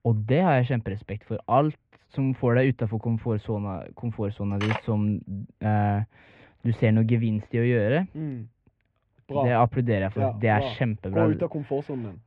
og det har jeg kjemperespekt for. Alt som får deg utafor komfortsona, komfortsona di som eh, du ser noe gevinst i å gjøre, mm. det applauderer jeg for. Ja, det er bra. kjempebra. Gå ut av komfortsona di. Men.